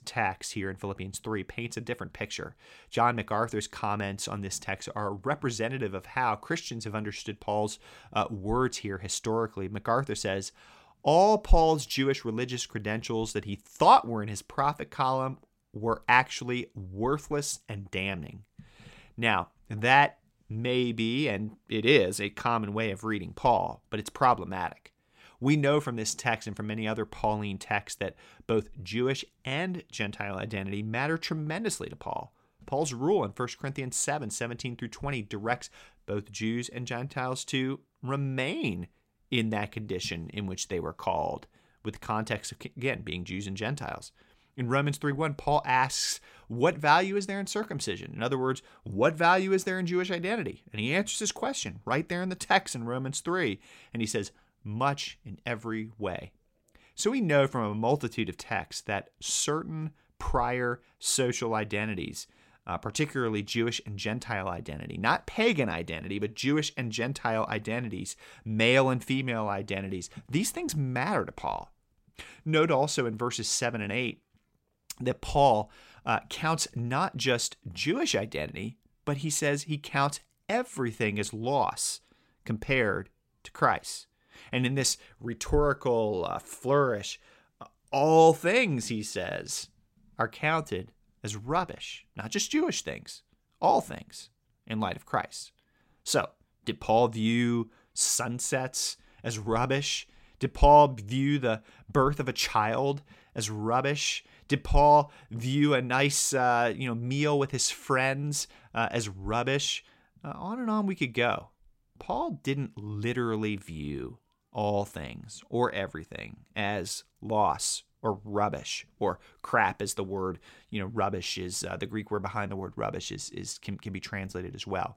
text here in Philippians 3 paints a different picture. John MacArthur's comments on this text are representative of how Christians have understood Paul's uh, words here historically. MacArthur says, All Paul's Jewish religious credentials that he thought were in his prophet column were actually worthless and damning. Now, that may be, and it is, a common way of reading Paul, but it's problematic we know from this text and from many other pauline texts that both jewish and gentile identity matter tremendously to paul paul's rule in 1 corinthians 7 17 through 20 directs both jews and gentiles to remain in that condition in which they were called with the context of, again being jews and gentiles in romans 3 1 paul asks what value is there in circumcision in other words what value is there in jewish identity and he answers his question right there in the text in romans 3 and he says Much in every way. So we know from a multitude of texts that certain prior social identities, uh, particularly Jewish and Gentile identity, not pagan identity, but Jewish and Gentile identities, male and female identities, these things matter to Paul. Note also in verses seven and eight that Paul uh, counts not just Jewish identity, but he says he counts everything as loss compared to Christ and in this rhetorical uh, flourish all things he says are counted as rubbish not just jewish things all things in light of christ so did paul view sunsets as rubbish did paul view the birth of a child as rubbish did paul view a nice uh, you know meal with his friends uh, as rubbish uh, on and on we could go paul didn't literally view all things or everything as loss or rubbish or crap, as the word, you know, rubbish is uh, the Greek word behind the word rubbish, is, is can, can be translated as well.